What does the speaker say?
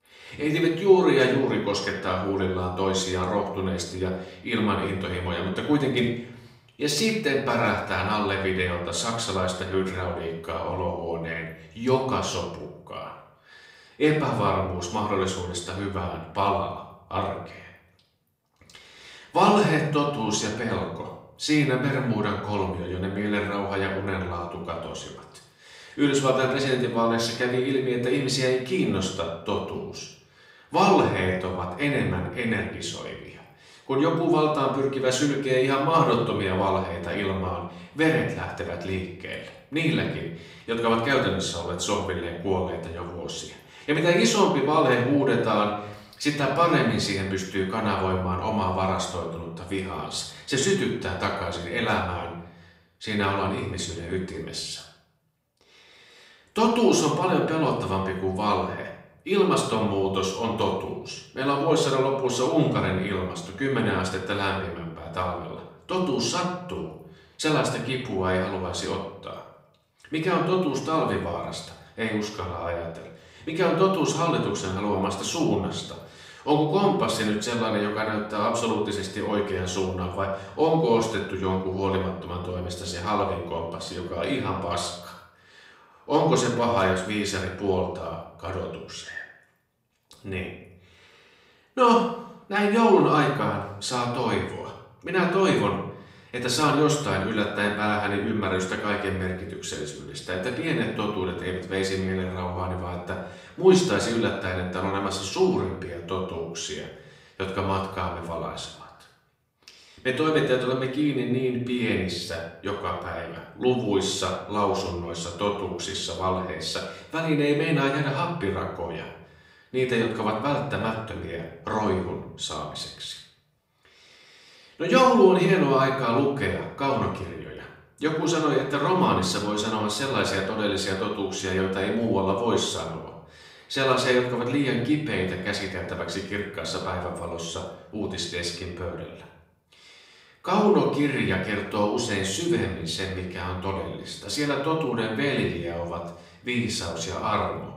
Eitivät juuri ja juuri koskettaa huulillaan toisiaan rohtuneesti ja ilman intohimoja, mutta kuitenkin ja sitten pärähtää alle videolta saksalaista hydrauliikkaa olohuoneen joka sopukkaan. Epävarmuus mahdollisuudesta hyvään palaa arkeen. Valhe, totuus ja pelko. Siinä Bermudan kolmio, jonne mielenrauha ja unenlaatu katosivat. Yhdysvaltain presidentinvaaleissa kävi ilmi, että ihmisiä ei kiinnosta totuus. Valheet ovat enemmän energisoivia. Kun joku valtaan pyrkivä sylkee ihan mahdottomia valheita ilmaan, veret lähtevät liikkeelle. Niilläkin, jotka ovat käytännössä olleet sohvilleen kuolleita jo vuosia. Ja mitä isompi valhe huudetaan, sitä paremmin siihen pystyy kanavoimaan omaa varastoitunutta vihaansa. Se sytyttää takaisin elämään. Siinä ollaan ihmisyyden ytimessä. Totuus on paljon pelottavampi kuin valhe. Ilmastonmuutos on totuus. Meillä on vuosisadan lopussa Unkarin ilmasto, 10 astetta lämpimämpää talvella. Totuus sattuu. Sellaista kipua ei haluaisi ottaa. Mikä on totuus talvivaarasta? Ei uskalla ajatella. Mikä on totuus hallituksen haluamasta suunnasta? Onko kompassi nyt sellainen, joka näyttää absoluuttisesti oikean suunnan vai onko ostettu jonkun huolimattoman toimesta se halvin kompassi, joka on ihan paska? Onko se paha, jos viisari puoltaa kadotukseen. Niin. No, näin joulun aikaan saa toivoa. Minä toivon, että saan jostain yllättäen päähäni ymmärrystä kaiken merkityksellisyydestä, että pienet totuudet eivät veisi mielen rauhaani, vaan että muistaisi yllättäen, että on olemassa suurempia totuuksia, jotka matkaamme valaisemat. Me toimittajat olemme kiinni niin pienissä joka päivä, luvuissa, lausunnoissa, totuuksissa, valheissa. Väliin ei meinaa jäädä happirakoja, niitä, jotka ovat välttämättömiä roihun saamiseksi. No joulu on hienoa aikaa lukea kaunokirjoja. Joku sanoi, että romaanissa voi sanoa sellaisia todellisia totuuksia, joita ei muualla voi sanoa. Sellaisia, jotka ovat liian kipeitä käsiteltäväksi kirkkaassa päivänvalossa uutisdeskin pöydällä. Kaunokirja kertoo usein syvemmin sen, mikä on todellista. Siellä totuuden veljiä ovat viisaus ja armo,